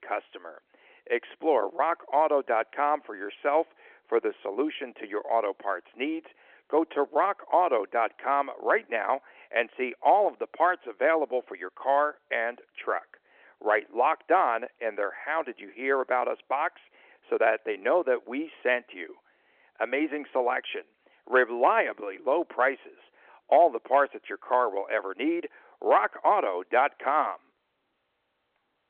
customer. Explore rockauto.com for yourself for the solution to your auto parts needs. Go to rockauto.com right now and see all of the parts available for your car and truck. Write locked on in their How Did You Hear About Us box so that they know that we sent you. Amazing selection, reliably low prices. All the parts that your car will ever need. RockAuto.com.